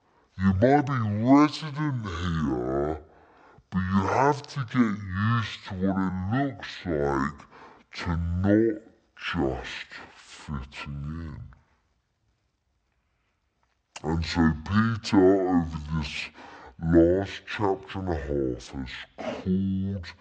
You might be resident here, but you have to get used to what it looks like to not just fitting in. And so, Peter, over this last chapter and a half, has called